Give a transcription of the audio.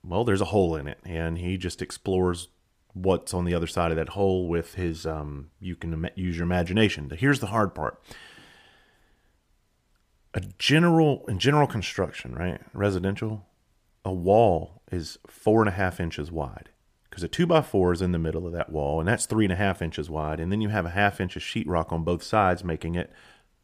well, there's a hole in it, and he just explores what's on the other side of that hole. With his, um, you can Im- use your imagination. But here's the hard part: a general in general construction, right? Residential, a wall is four and a half inches wide. Because a two by four is in the middle of that wall, and that's three and a half inches wide. And then you have a half inch of sheetrock on both sides, making it